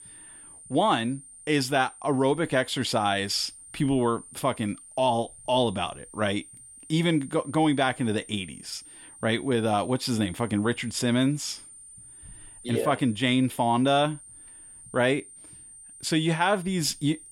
one is that aerobic exercise people were fucking all all about it, right? Even go, going back into the 80s, right? With uh what's his name, fucking Richard Simmons and yeah. fucking Jane Fonda, right? So you have these